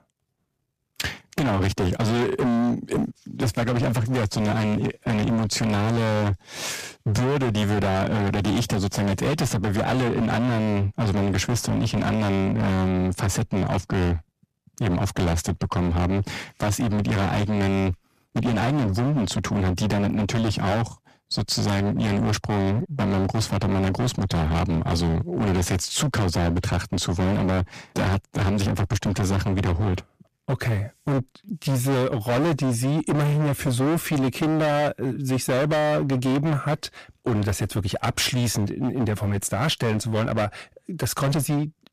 Genau, richtig. Also im, im, das war, glaube ich, einfach wieder so eine, eine emotionale Bürde, die wir da, oder die ich da sozusagen als Ältester, weil wir alle in anderen, also meine Geschwister und ich in anderen ähm, Facetten aufge eben aufgelastet bekommen haben, was eben mit ihrer eigenen mit ihren eigenen Wunden zu tun hat, die dann natürlich auch sozusagen ihren Ursprung bei meinem Großvater und meiner Großmutter haben, also ohne das jetzt zu kausal betrachten zu wollen, aber da hat da haben sich einfach bestimmte Sachen wiederholt. Okay, und diese Rolle, die sie immerhin ja für so viele Kinder sich selber gegeben hat, ohne das jetzt wirklich abschließend in, in der Form jetzt darstellen zu wollen, aber das konnte sie